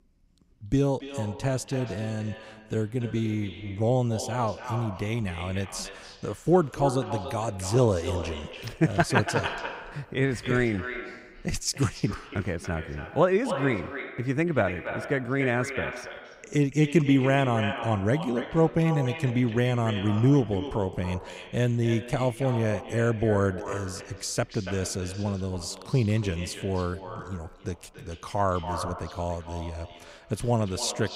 built and tested, and they're going to be rolling this out any day now. And it's the uh, Ford calls it the Godzilla engine. Uh, so it's a it is green. It's green. okay, it's not green. Well, it is green if you think about it. It's got green aspects. It, it can be ran on, on regular propane, and it can be ran on renewable propane. And the California Air Board has accepted this as one of those clean engines for you know the the carb is what they call it. The uh, it's one of the